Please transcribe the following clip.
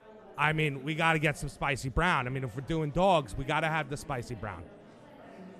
I mean, we got to get some spicy brown. I mean, if we're doing dogs, we got to have the spicy brown.